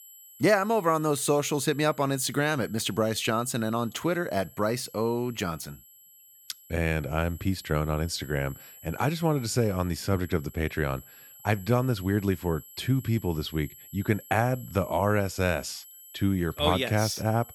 yeah i'm over on those socials hit me up on instagram at mr bryce johnson and on twitter at bryce o johnson and I'm Peace Drone on Instagram. And I just wanted to say on the subject of the Patreon, I've done this weirdly for two people this week. You can add the RSS to your oh, podcast yes. app.